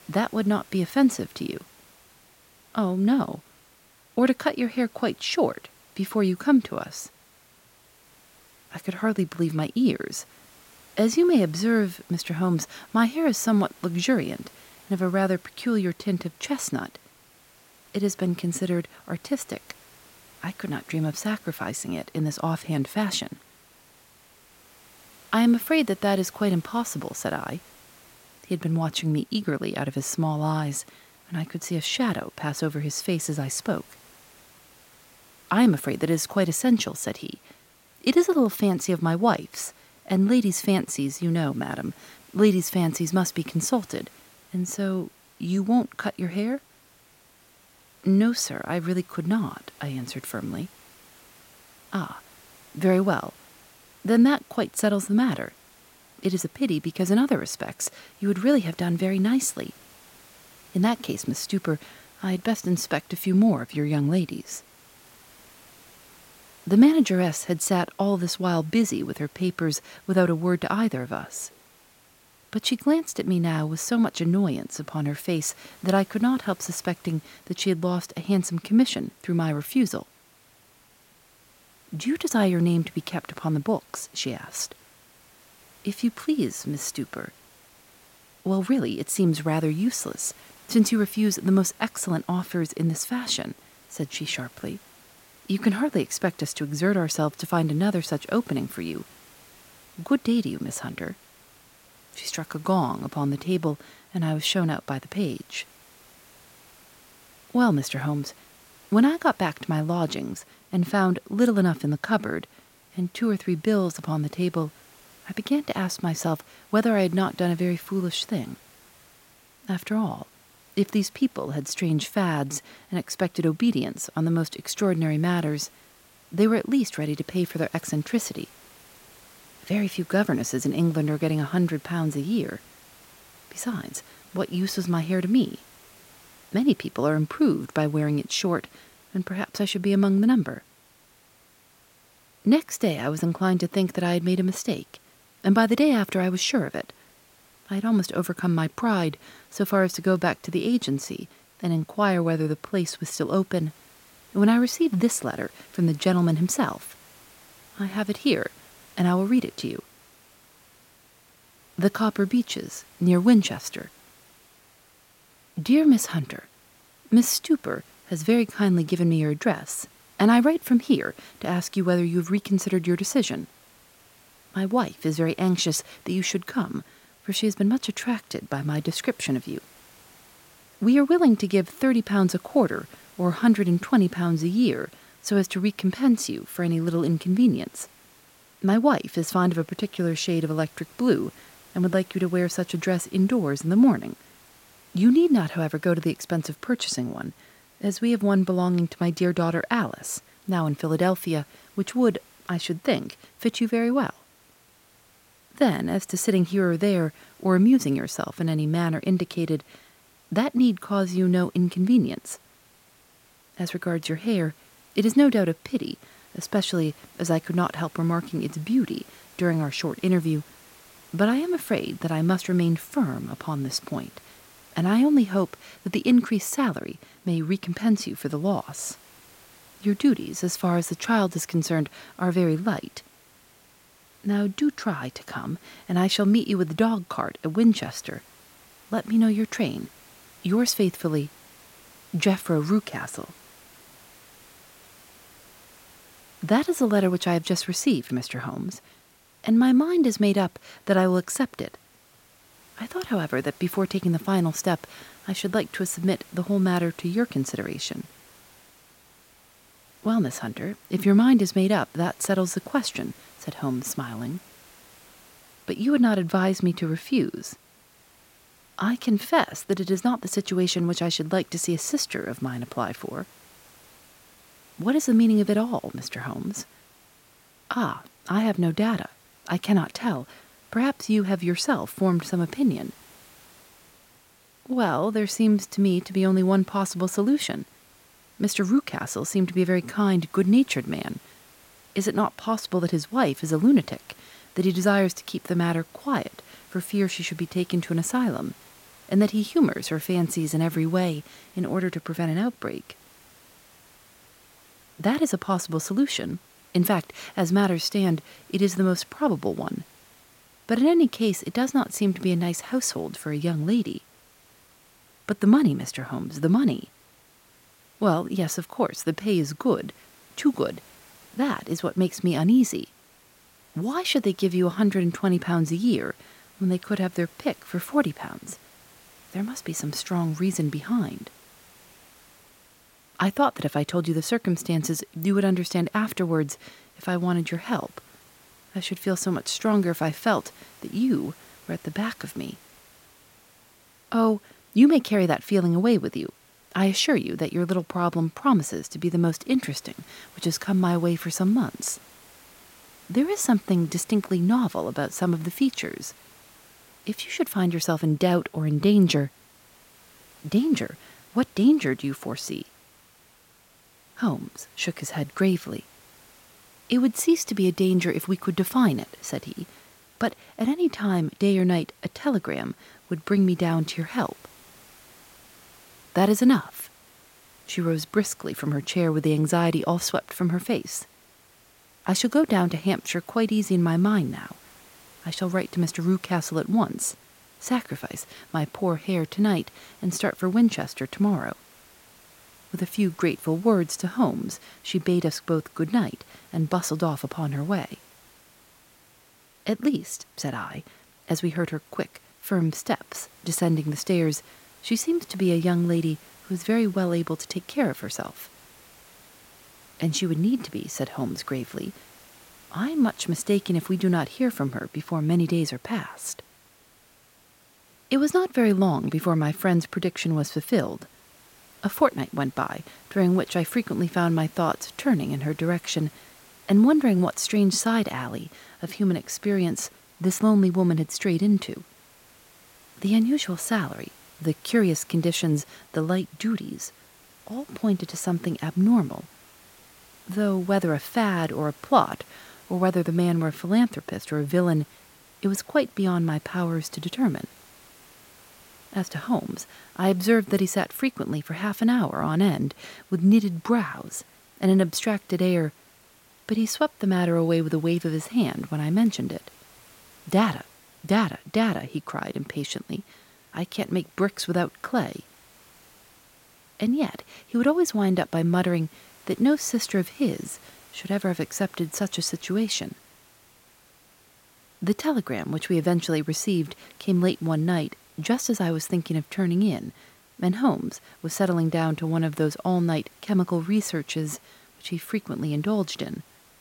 that would not be offensive to you. Oh, no. Or to cut your hair quite short before you come to us. I could hardly believe my ears. As you may observe, Mr. Holmes, my hair is somewhat luxuriant and of a rather peculiar tint of chestnut. It has been considered artistic. I could not dream of sacrificing it in this offhand fashion. I am afraid that that is quite impossible, said I. He had been watching me eagerly out of his small eyes and i could see a shadow pass over his face as i spoke i am afraid that it is quite essential said he it is a little fancy of my wife's and ladies fancies you know madam ladies fancies must be consulted and so you won't cut your hair no sir i really could not i answered firmly ah very well then that quite settles the matter it is a pity because in other respects you would really have done very nicely in that case, Miss Stuper, I had best inspect a few more of your young ladies. The manageress had sat all this while busy with her papers without a word to either of us, but she glanced at me now with so much annoyance upon her face that I could not help suspecting that she had lost a handsome commission through my refusal. Do you desire your name to be kept upon the books? she asked. If you please, Miss Stupor. Well, really, it seems rather useless. Since you refuse the most excellent offers in this fashion, said she sharply, you can hardly expect us to exert ourselves to find another such opening for you. Good day to you, Miss Hunter. She struck a gong upon the table, and I was shown out by the page. Well, Mr. Holmes, when I got back to my lodgings and found little enough in the cupboard, and two or three bills upon the table, I began to ask myself whether I had not done a very foolish thing. After all, if these people had strange fads and expected obedience on the most extraordinary matters, they were at least ready to pay for their eccentricity. Very few governesses in England are getting a hundred pounds a year. Besides, what use was my hair to me? Many people are improved by wearing it short, and perhaps I should be among the number. Next day I was inclined to think that I had made a mistake, and by the day after I was sure of it, I had almost overcome my pride so far as to go back to the agency then inquire whether the place was still open when I received this letter from the gentleman himself I have it here and I will read it to you The Copper Beaches near Winchester Dear Miss Hunter Miss Stupor has very kindly given me your address and I write from here to ask you whether you've reconsidered your decision My wife is very anxious that you should come for she has been much attracted by my description of you. We are willing to give thirty pounds a quarter, or a hundred and twenty pounds a year, so as to recompense you for any little inconvenience. My wife is fond of a particular shade of electric blue, and would like you to wear such a dress indoors in the morning. You need not, however, go to the expense of purchasing one, as we have one belonging to my dear daughter Alice, now in Philadelphia, which would, I should think, fit you very well. Then, as to sitting here or there, or amusing yourself in any manner indicated, that need cause you no inconvenience. As regards your hair, it is no doubt a pity, especially as I could not help remarking its beauty during our short interview, but I am afraid that I must remain firm upon this point, and I only hope that the increased salary may recompense you for the loss. Your duties, as far as the child is concerned, are very light. Now do try to come, and I shall meet you with the dog cart at Winchester. Let me know your train. Yours faithfully, Jeffro Rucastle. That is a letter which I have just received, Mister Holmes, and my mind is made up that I will accept it. I thought, however, that before taking the final step, I should like to submit the whole matter to your consideration. "Well, Miss Hunter, if your mind is made up, that settles the question," said Holmes, smiling. "But you would not advise me to refuse?" "I confess that it is not the situation which I should like to see a sister of mine apply for. What is the meaning of it all, Mr. Holmes?" "Ah, I have no data; I cannot tell. Perhaps you have yourself formed some opinion." "Well, there seems to me to be only one possible solution. Mr. Rucastle seemed to be a very kind, good-natured man. Is it not possible that his wife is a lunatic, that he desires to keep the matter quiet for fear she should be taken to an asylum, and that he humors her fancies in every way in order to prevent an outbreak? That is a possible solution. In fact, as matters stand, it is the most probable one. But in any case, it does not seem to be a nice household for a young lady. But the money, Mr. Holmes, the money! well, yes, of course, the pay is good too good. that is what makes me uneasy. why should they give you £120 a year when they could have their pick for £40? there must be some strong reason behind." "i thought that if i told you the circumstances you would understand afterwards. if i wanted your help, i should feel so much stronger if i felt that you were at the back of me." "oh, you may carry that feeling away with you. I assure you that your little problem promises to be the most interesting which has come my way for some months. There is something distinctly novel about some of the features. If you should find yourself in doubt or in danger-Danger? What danger do you foresee? Holmes shook his head gravely. It would cease to be a danger if we could define it, said he. But at any time, day or night, a telegram would bring me down to your help. That is enough. She rose briskly from her chair with the anxiety all swept from her face. I shall go down to Hampshire quite easy in my mind now. I shall write to Mr. Rucastle at once, sacrifice my poor hair to night, and start for Winchester to morrow. With a few grateful words to Holmes, she bade us both good night and bustled off upon her way. At least, said I, as we heard her quick, firm steps descending the stairs. She seems to be a young lady who is very well able to take care of herself. And she would need to be, said Holmes gravely. I am much mistaken if we do not hear from her before many days are past. It was not very long before my friend's prediction was fulfilled. A fortnight went by, during which I frequently found my thoughts turning in her direction and wondering what strange side alley of human experience this lonely woman had strayed into. The unusual salary, the curious conditions, the light duties, all pointed to something abnormal, though whether a fad or a plot, or whether the man were a philanthropist or a villain, it was quite beyond my powers to determine. As to Holmes, I observed that he sat frequently for half an hour on end, with knitted brows and an abstracted air, but he swept the matter away with a wave of his hand when I mentioned it. Data, data, data, he cried impatiently. I can't make bricks without clay. And yet, he would always wind up by muttering that no sister of his should ever have accepted such a situation. The telegram which we eventually received came late one night, just as I was thinking of turning in, and Holmes was settling down to one of those all night chemical researches which he frequently indulged in,